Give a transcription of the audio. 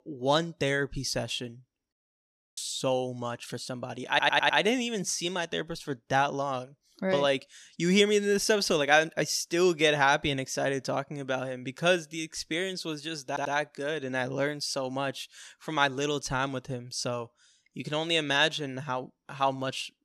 one therapy session so much for somebody i didn't even see my therapist for that long right. but like you hear me in this episode like I, I still get happy and excited talking about him because the experience was just that good and i learned so much from my little time with him so you can only imagine how how much